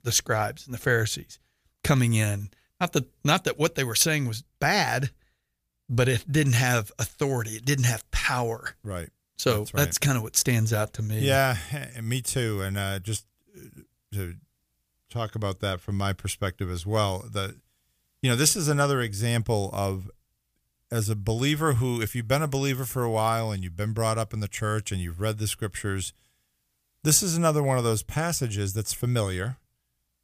the scribes and the Pharisees coming in. Not the. Not that what they were saying was bad, but it didn't have authority. It didn't have power. Right. So that's, right. that's kind of what stands out to me. Yeah, me too. And uh, just to talk about that from my perspective as well. that you know, this is another example of. As a believer who, if you've been a believer for a while and you've been brought up in the church and you've read the scriptures, this is another one of those passages that's familiar